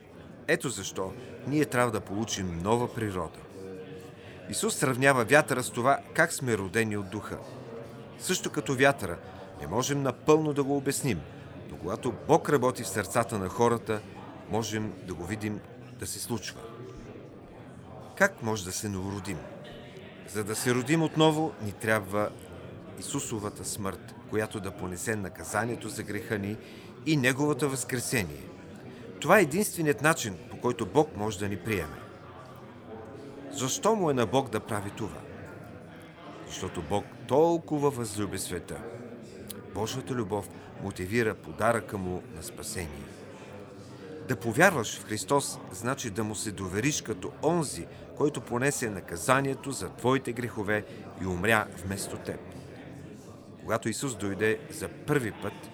Ето защо ние трябва да получим нова природа. Исус сравнява вятъра с това, как сме родени от духа. Също като вятъра, не можем напълно да го обясним, но когато Бог работи в сърцата на хората, можем да го видим да се случва. Как може да се новородим? За да се родим отново, ни трябва Исусовата смърт, която да понесе наказанието за греха ни и неговото възкресение. Това е единственият начин, по който Бог може да ни приеме. Защо му е на Бог да прави това? Защото Бог толкова възлюби света. Божията любов мотивира подаръка му на спасение. Да повярваш в Христос, значи да му се довериш като онзи, който понесе наказанието за твоите грехове и умря вместо теб. Когато Исус дойде за първи път,